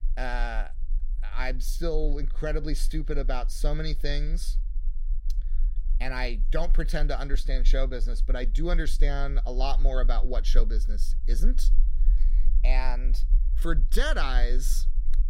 uh, I'm still incredibly stupid about so many things. And I don't pretend to understand show business, but I do understand a lot more about what show business isn't. And for Dead Eyes,